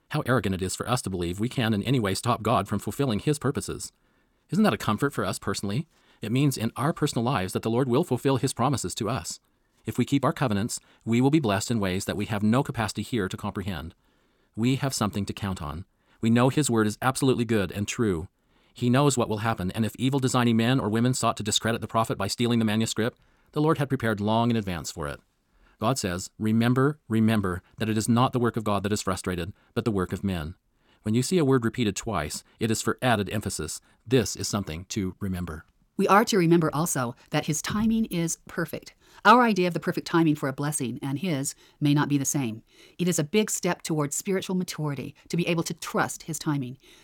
How arrogant it is for us to believe we can in any way stop God from fulfilling his purposes. Isn't that a comfort for us personally? It means in our personal lives that the Lord will fulfill His promises to us. If we keep our covenants, we will be blessed in ways that we have no capacity here to comprehend. We have something to count on. We know His word is absolutely good and true. He knows what will happen, and if evil designing men or women sought to discredit the prophet by stealing the manuscript, the Lord had prepared long in advance for it. God says, Remember, remember that it is not the work of God that is frustrated, but the work of men. When you see a word repeated twice, it is for added emphasis. This is something to remember. We are to remember also that His timing is perfect. Our idea of the perfect timing for a blessing and His may not be the same it is a big step toward spiritual maturity to be able to trust his timing